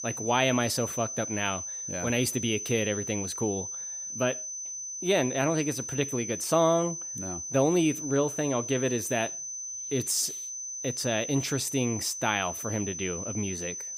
like, why am I so fucked up now? Yeah. When I used to be a kid, everything was cool, but yeah, and I don't think it's a particularly good song. No, the only real thing I'll give it is that it's. It's an interesting style for him to do of music.